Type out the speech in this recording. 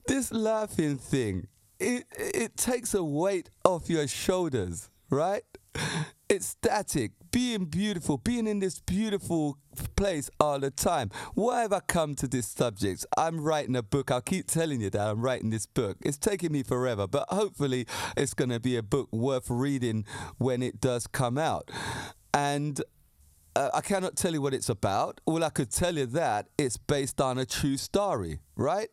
This laughing thing, it it takes a weight off your shoulders, right? It's static. Being beautiful, being in this beautiful place all the time. Why have I come to this subject? I'm writing a book. I'll keep telling you that I'm writing this book. It's taking me forever, but hopefully it's going to be a book worth reading when it does come out. And uh, I cannot tell you what it's about. All I could tell you that it's based on a true story, right?